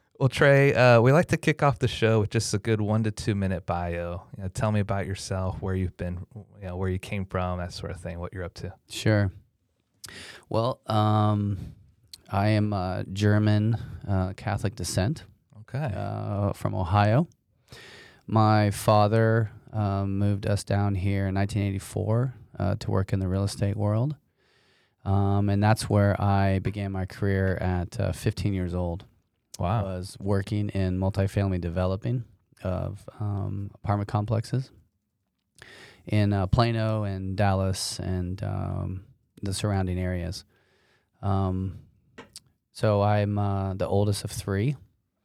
well, Trey, uh, we like to kick off the show with just a good one to two minute bio. You know, tell me about yourself. Where you've been? You know, where you came from. That sort of thing. What you're up to? Sure. Well, um, I am a German uh, Catholic descent. Uh, from ohio my father um, moved us down here in 1984 uh, to work in the real estate world um, and that's where i began my career at uh, 15 years old wow. i was working in multifamily developing of um, apartment complexes in uh, plano and dallas and um, the surrounding areas um, so i'm uh, the oldest of three